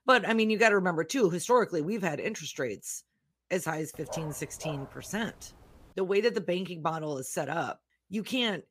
But I mean, you got to remember too, historically, we've had interest rates as high as 15, 16%. The way that the banking model is set up you can't